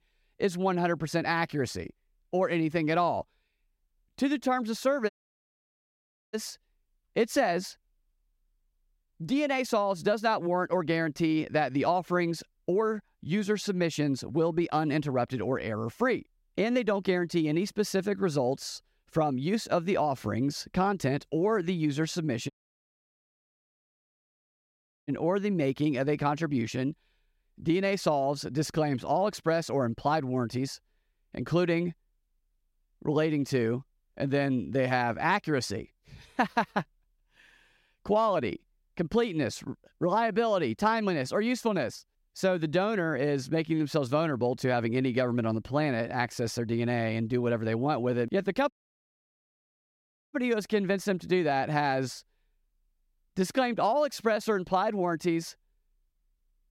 is 100% accuracy or anything at all to the terms of service it says DNA Solves does not warrant or guarantee that the offerings or user submissions will be uninterrupted or error-free. And they don't guarantee any specific results from use of the offerings, content or the user submission or the making of a contribution. DNA Solves disclaims all express or implied warranties including relating to and then they have accuracy, quality, completeness, reliability, timeliness, or usefulness. so the donor is making themselves vulnerable to having any government on the planet access their dna and do whatever they want with it. yet the company who has convinced them to do that has disclaimed all express or implied warranties